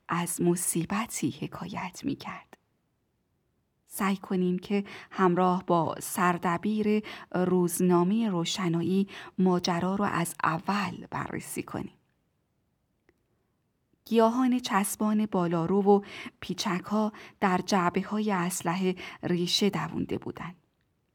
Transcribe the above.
از مصیبتی حکایت می کرد. سعی کنیم که همراه با سردبیر روزنامه روشنایی ماجرا را از اول بررسی کنیم. گیاهان چسبان بالارو و پیچک ها در جعبه های اسلحه ریشه دوونده بودند.